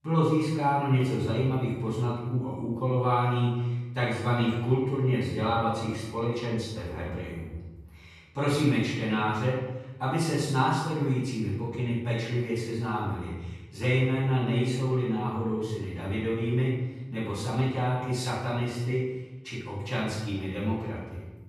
bylo získáno něco zajímavých poznatků o úkolování tzv. kulturně vzdělávacích společenstev Hebrejů. Prosíme čtenáře, aby se s následujícími pokyny pečlivě seznámili, zejména nejsou-li náhodou syny Davidovými nebo sametáky, satanisty či občanskými demokraty.